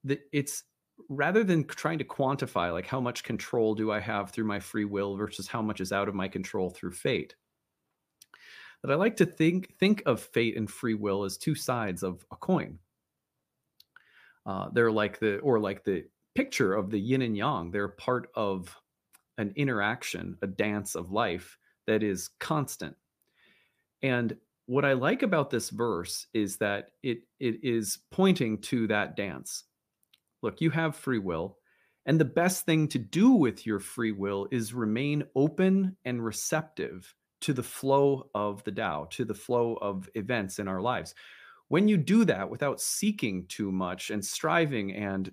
the it's. Rather than trying to quantify, like how much control do I have through my free will versus how much is out of my control through fate, that I like to think think of fate and free will as two sides of a coin. Uh, they're like the or like the picture of the yin and yang. They're part of an interaction, a dance of life that is constant. And what I like about this verse is that it it is pointing to that dance. Look, you have free will. And the best thing to do with your free will is remain open and receptive to the flow of the Tao, to the flow of events in our lives. When you do that without seeking too much and striving and